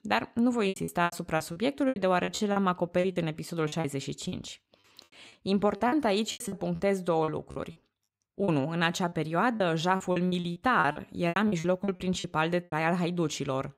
dar nu voi insista asupra subiectului deoarece l-am acoperit în episodul 65. Important aici e să punctez două lucruri. 1. În acea perioadă, jaful militar era mijlocul principal de trai al haiducilor,